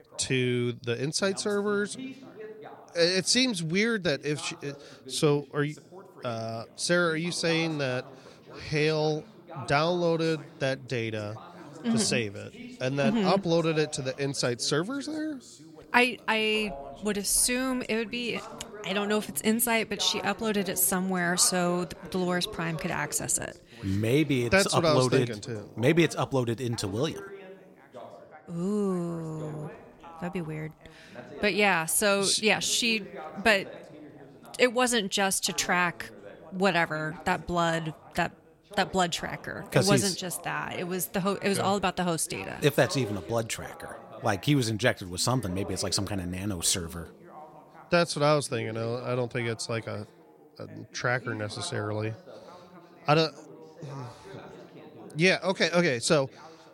to the Insight servers. It seems weird that if she, so are you, uh, Sarah? Are you saying that Hale downloaded that data? to mm-hmm. save it and then mm-hmm. uploaded it to the insight servers there i i would assume it would be i don't know if it's insight but she uploaded it somewhere so dolores prime could access it maybe it's, That's uploaded, what I was thinking too. Maybe it's uploaded into william ooh that'd be weird but yeah so she, yeah she but it wasn't just to track whatever that blood that that blood tracker. It wasn't just that. It was the ho- it was yeah. all about the host data. If that's even a blood tracker, like he was injected with something. Maybe it's like some kind of nano server. That's what I was thinking. I don't think it's like a a tracker necessarily. I don't. Yeah. Okay. Okay. So,